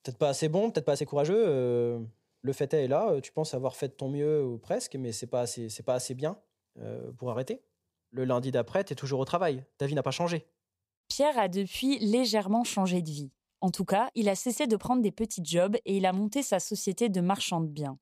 pas assez bon, peut-être pas assez courageux. Euh, le fait est là. Tu penses avoir fait ton mieux ou presque, mais c'est pas assez, c'est pas assez bien euh, pour arrêter. Le lundi d'après, tu es toujours au travail. Ta vie n'a pas changé. Pierre a depuis légèrement changé de vie. En tout cas, il a cessé de prendre des petits jobs et il a monté sa société de marchand de biens.